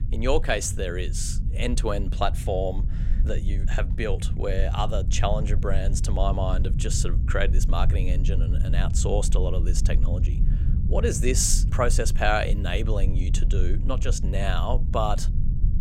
In your case, there is end-to-end platform. That you have built, where other challenger brands, to my mind, have just sort of created this marketing engine and outsourced a lot of this technology. What is this process power enabling you to do, not just now, but